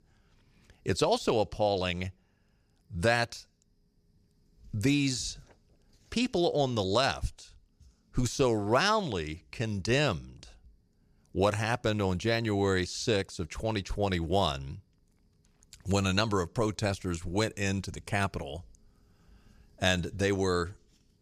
It's also appalling that these people on the left, who so roundly condemned what happened on January sixth of twenty twenty one when a number of protesters went into the capitol and they were